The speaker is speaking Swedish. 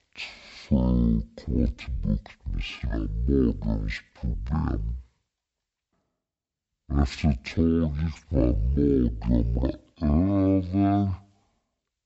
för att komma till bukt med sina mardrömsproblem. Men efter ett tag gick de här mardrömmarna över